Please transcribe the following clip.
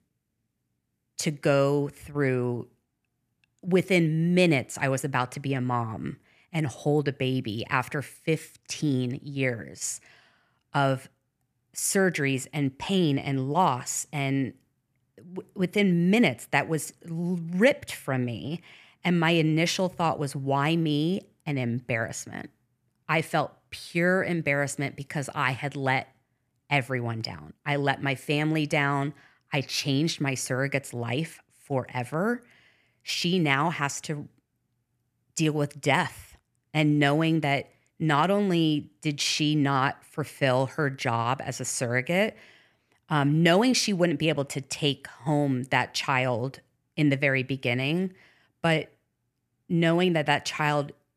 to go through within minutes I was about to be a mom and hold a baby after 15 years of surgeries and pain and loss and? Within minutes, that was ripped from me. And my initial thought was, why me? An embarrassment. I felt pure embarrassment because I had let everyone down. I let my family down. I changed my surrogate's life forever. She now has to deal with death and knowing that not only did she not fulfill her job as a surrogate, um, knowing she wouldn't be able to take home that child in the very beginning, but knowing that that child